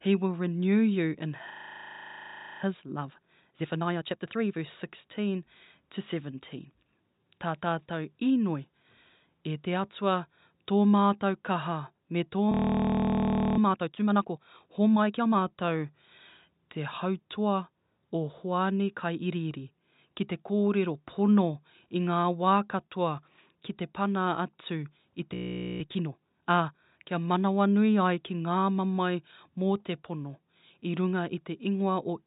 He will renew you in his love. Zephaniah chapter 3 verse 16 to 17. Tā tātou inui, e te atua tō mātou kaha me tō mātou tumanako, hō mai ki a mātou, te hautua o hoani kai iriri ki te kōrero pono i ngā wā katoa, ki te pana atu i te kino, ā, kia manawanui ai ki ngā mamai mō te pono, i runga i te ingoa o